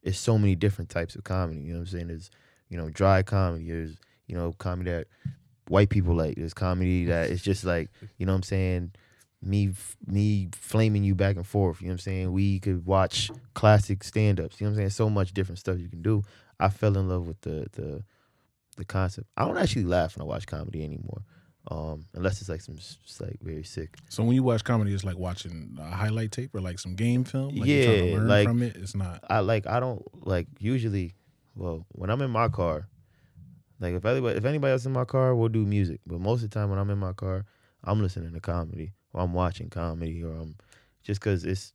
so many different types of comedy, you know what I'm saying? There's, you know, dry comedy, there's, you know, comedy that white people like, there's comedy that it's just, like, you know what I'm saying? me me flaming you back and forth you know what I'm saying we could watch classic stand-ups you know what I'm saying so much different stuff you can do I fell in love with the the the concept I don't actually laugh when I watch comedy anymore um unless it's like some it's like very sick so when you watch comedy it's like watching a highlight tape or like some game film like yeah, you're trying to learn like, from it it's not I like I don't like usually well when I'm in my car like if anybody if anybody else in my car will do music but most of the time when I'm in my car I'm listening to comedy. I'm watching comedy or um just cause it's